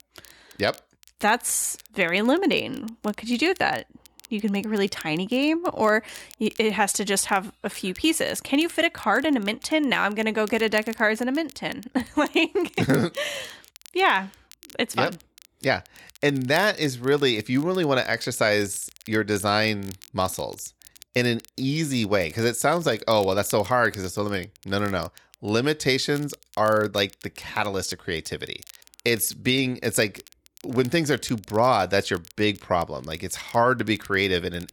That's very limiting. What could you do with that? You can make a really tiny game or y- it has to just have a few pieces. Can you fit a card in a mint tin? Now I'm going to go get a deck of cards in a mint tin. like Yeah. It's fun. Yep. Yeah. And that is really if you really want to exercise your design muscles in an easy way cuz it sounds like, "Oh, well that's so hard cuz it's so limiting." No, no, no. Limitations are like the catalyst of creativity. It's being it's like when things are too broad, that's your big problem. Like it's hard to be creative in an